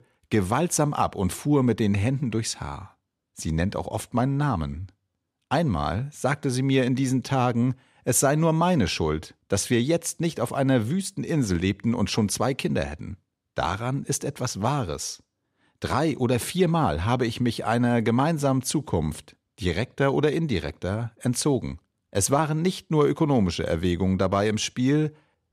gewaltsam ab und fuhr mit den Händen durchs Haar. Sie nennt auch oft meinen Namen. Einmal sagte sie mir in diesen Tagen, es sei nur meine Schuld, dass wir jetzt nicht auf einer wüsten Insel lebten und schon zwei Kinder hätten. Daran ist etwas Wahres. Drei oder viermal habe ich mich einer gemeinsamen Zukunft, direkter oder indirekter, entzogen. Es waren nicht nur ökonomische Erwägungen dabei im Spiel,